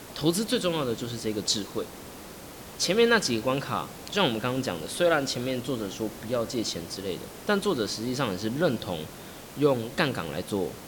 投资最重要的就是这个智慧。前面那几个关卡，就像我们刚刚讲的，虽然前面作者说不要借钱之类的，但作者实际上也是认同用杠杆来做